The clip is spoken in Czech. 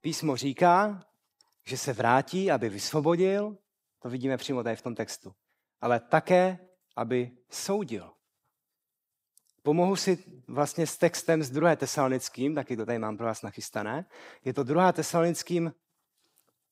Písmo říká, že se vrátí, aby vysvobodil, to vidíme přímo tady v tom textu. Ale také, aby soudil. Pomohu si vlastně s textem z druhé tesalonickým, taky to tady mám pro vás nachystané. Je to druhá tesalonickým